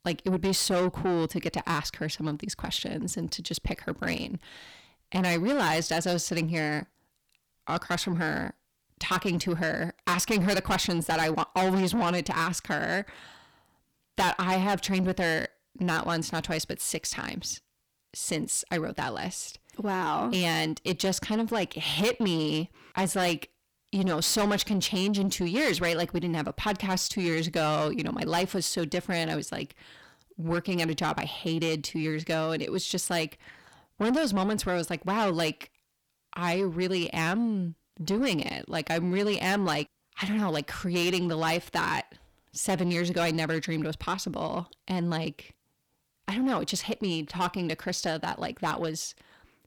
Like, it would be so cool to get to ask her some of these questions and to just pick her brain. And I realized as I was sitting here across from her, talking to her, asking her the questions that I wa- always wanted to ask her that I have trained with her not once not twice but six times since I wrote that list. Wow. And it just kind of like hit me as like, you know, so much can change in 2 years, right? Like we didn't have a podcast 2 years ago. You know, my life was so different. I was like working at a job I hated 2 years ago and it was just like one of those moments where I was like, wow, like I really am doing it. Like I really am like I don't know, like creating the life that Seven years ago, I never dreamed was possible. And, like, I don't know, it just hit me talking to Krista that, like, that was